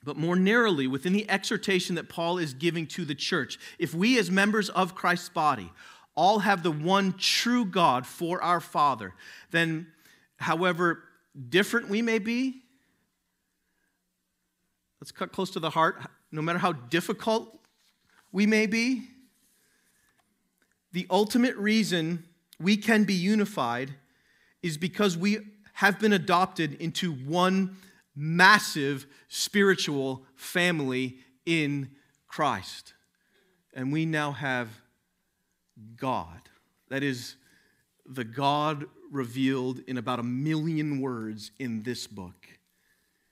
But more narrowly, within the exhortation that Paul is giving to the church, if we as members of Christ's body all have the one true God for our Father, then however different we may be, let's cut close to the heart, no matter how difficult we may be, the ultimate reason we can be unified is because we have been adopted into one. Massive spiritual family in Christ. And we now have God. That is the God revealed in about a million words in this book.